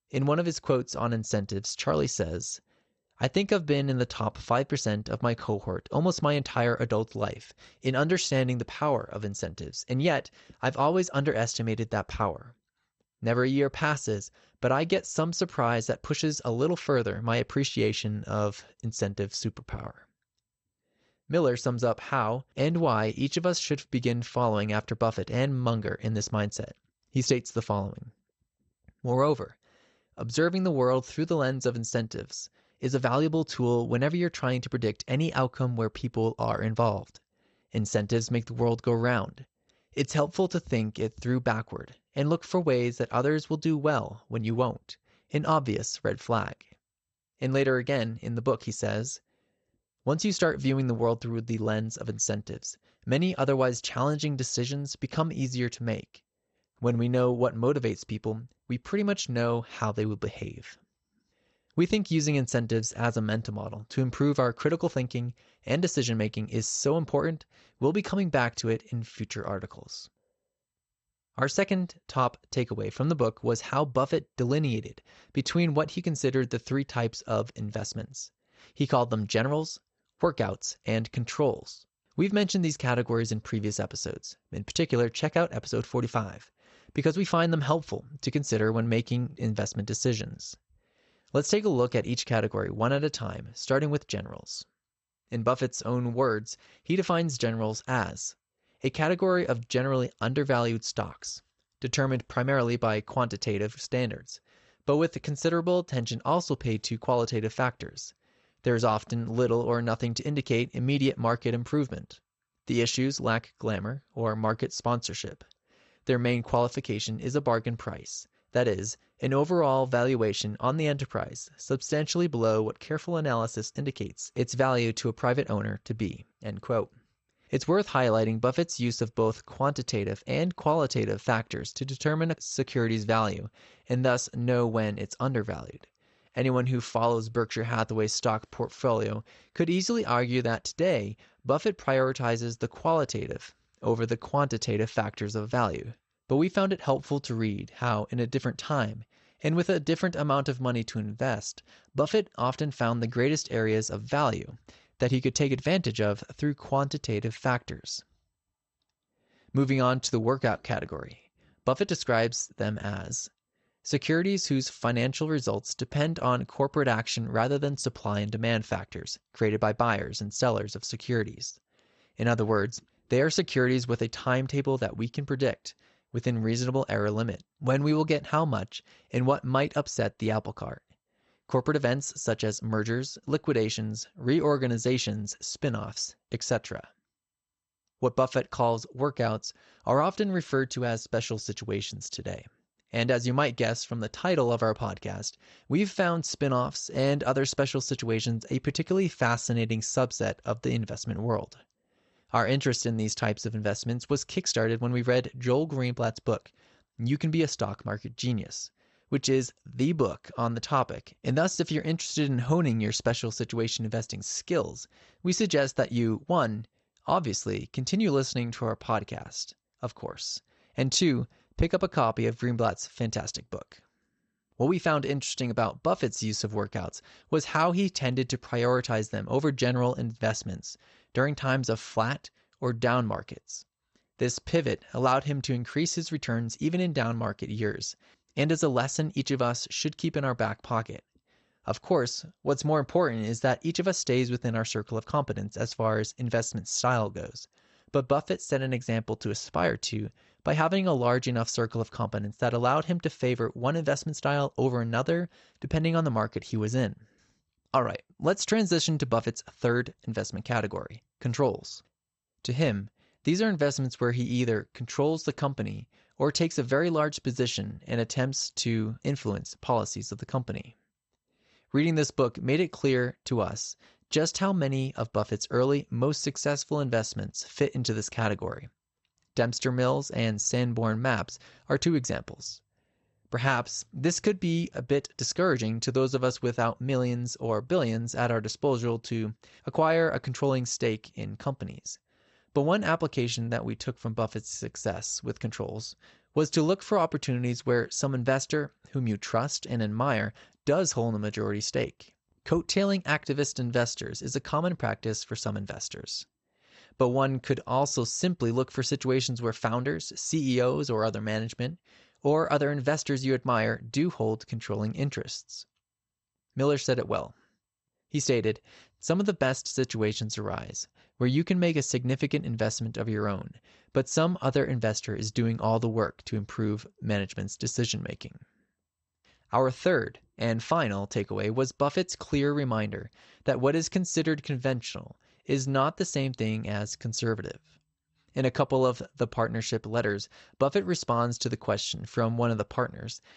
In one of his quotes on incentives, Charlie says, I think I've been in the top 5% of my cohort almost my entire adult life in understanding the power of incentives, and yet I've always underestimated that power. Never a year passes, but I get some surprise that pushes a little further my appreciation of incentive superpower. Miller sums up how and why each of us should begin following after Buffett and Munger in this mindset. He states the following Moreover, observing the world through the lens of incentives. Is a valuable tool whenever you're trying to predict any outcome where people are involved. Incentives make the world go round. It's helpful to think it through backward and look for ways that others will do well when you won't, an obvious red flag. And later again in the book, he says Once you start viewing the world through the lens of incentives, many otherwise challenging decisions become easier to make. When we know what motivates people, we pretty much know how they will behave. We think using incentives as a mental model to improve our critical thinking and decision making is so important, we'll be coming back to it in future articles. Our second top takeaway from the book was how Buffett delineated between what he considered the three types of investments. He called them generals, workouts, and controls. We've mentioned these categories in previous episodes. In particular, check out episode 45, because we find them helpful to consider when making investment decisions. Let's take a look at each category one at a time, starting with Generals. In Buffett's own words, he defines Generals as a category of generally undervalued stocks, determined primarily by quantitative standards, but with considerable attention also paid to qualitative factors. There is often little or nothing to indicate immediate market improvement. The issues lack glamour or market sponsorship, their main qualification is a bargain price. That is, an overall valuation on the enterprise substantially below what careful analysis indicates its value to a private owner to be. End quote. It's worth highlighting Buffett's use of both quantitative and qualitative factors to determine a security's value and thus know when it's undervalued. Anyone who follows Berkshire Hathaway's stock portfolio could easily argue that today, Buffett prioritizes the qualitative over the quantitative factors of value. But we found it helpful to read how, in a different time and with a different amount of money to invest, Buffett often found the greatest areas of value that he could take advantage of through quantitative factors. Moving on to the workout category, Buffett describes them as securities whose financial results depend on corporate action rather than supply and demand factors created by buyers and sellers of securities. In other words, they are securities with a timetable that we can predict. Within reasonable error limit, when we will get how much and what might upset the apple cart. Corporate events such as mergers, liquidations, reorganizations, spin offs, etc. What Buffett calls workouts are often referred to as special situations today. And as you might guess from the title of our podcast, we've found spin offs and other special situations a particularly fascinating subset of the investment world. Our interest in these types of investments was kickstarted when we read Joel Greenblatt's book, You Can Be a Stock Market Genius, which is the book on the topic. And thus, if you're interested in honing your special situation investing skills, we suggest that you, one, obviously continue listening to our podcast, of course, and two, pick up a copy of Greenblatt's fantastic book. What we found interesting about Buffett's use of workouts was how he tended to prioritize them over general investments during times of flat or down markets this pivot allowed him to increase his returns even in down market years and as a lesson each of us should keep in our back pocket of course what's more important is that each of us stays within our circle of competence as far as investment style goes but buffett set an example to aspire to by having a large enough circle of competence that allowed him to favor one investment style over another depending on the market he was in all right, let's transition to Buffett's third investment category controls. To him, these are investments where he either controls the company or takes a very large position and attempts to influence policies of the company. Reading this book made it clear to us just how many of Buffett's early, most successful investments fit into this category. Dempster Mills and Sanborn Maps are two examples. Perhaps this could be a bit discouraging to those of us without millions or billions at our disposal to acquire a controlling stake in companies. But one application that we took from Buffett's success with controls was to look for opportunities where some investor whom you trust and admire does hold a majority stake. Coattailing activist investors is a common practice for some investors. But one could also simply look for situations where founders, CEOs, or other management. Or other investors you admire do hold controlling interests. Miller said it well. He stated Some of the best situations arise where you can make a significant investment of your own, but some other investor is doing all the work to improve management's decision making. Our third and final takeaway was Buffett's clear reminder that what is considered conventional is not the same thing as conservative. In a couple of the partnership letters, Buffett responds to the question from one of the partners,